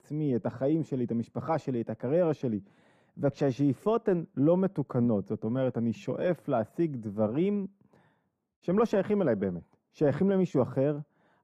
עצמי, את החיים שלי, את המשפחה שלי, את הקריירה שלי. וכשהשאיפות הן לא מתוקנות, זאת אומרת, אני שואף להשיג דברים שהם לא שייכים אליי באמת, שייכים למישהו אחר.